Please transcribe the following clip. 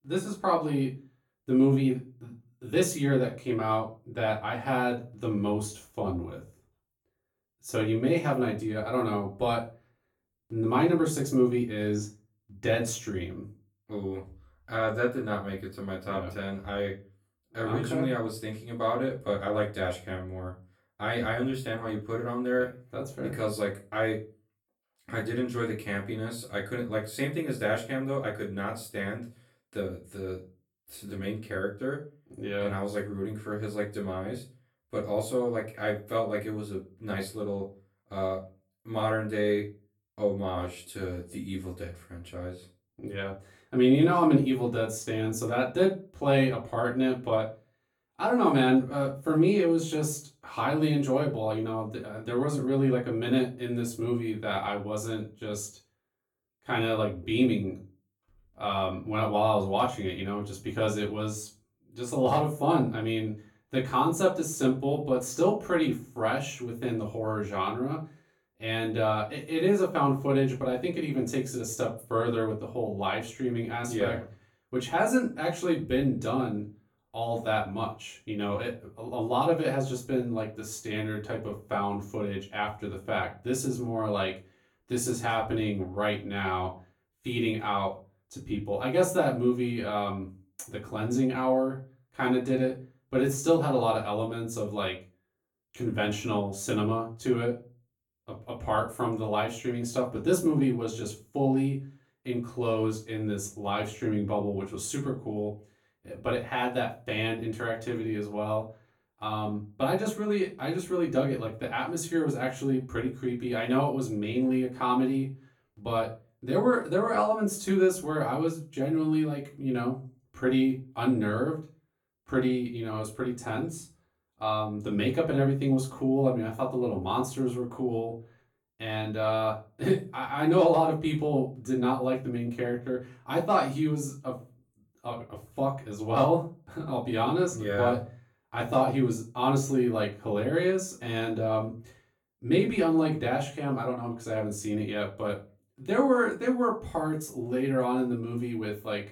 This is probably the movie th- this year that came out that I had the most fun with. So you may have an idea. I don't know, but my number six movie is Deadstream. Oh, uh, that did not make it to my top yeah. ten. I originally okay. I was thinking about it, but I like Dashcam more. I, I understand why you put it on there. That's fair because like I I did enjoy the campiness. I couldn't like same thing as Dashcam though. I could not stand. The, the the main character yeah and i was like rooting for his like demise but also like i felt like it was a nice little uh modern day homage to the evil dead franchise yeah i mean you know i'm an evil dead stan so that did play a part in it but i don't know man uh, for me it was just highly enjoyable you know th- uh, there wasn't really like a minute in this movie that i wasn't just kind of like beaming um, when it, while I was watching it, you know, just because it was just a lot of fun. I mean, the concept is simple, but still pretty fresh within the horror genre. And uh, it, it is a found footage, but I think it even takes it a step further with the whole live streaming aspect, yeah. which hasn't actually been done all that much. You know, it, a lot of it has just been like the standard type of found footage after the fact. This is more like this is happening right now, feeding out. To people. I guess that movie Um The Cleansing Hour kind of did it, but it still had a lot of elements of like conventional cinema to it, a- apart from the live streaming stuff. But this movie was just fully enclosed in this live streaming bubble, which was super cool. But it had that fan interactivity as well. Um, but I just really I just really dug it. Like the atmosphere was actually pretty creepy. I know it was mainly a comedy, but there were, there were elements to this where I was genuinely like, you know, pretty unnerved, pretty, you know, it was pretty tense. Um, the makeup and everything was cool. I mean, I thought the little monsters were cool. And uh, I, I know a lot of people did not like the main character. I thought he was a, a, a fuck as well, I'll be honest. Yeah. But I thought he was honestly like hilarious. And um, maybe unlike Dashcam, I don't know because I haven't seen it yet, but there were there were parts later on in the movie with like